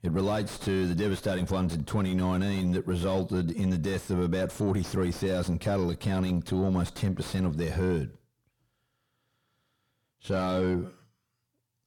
it relates to the devastating floods in 2019 that resulted in the death of about 43,000 cattle accounting to almost 10 percent of their herd so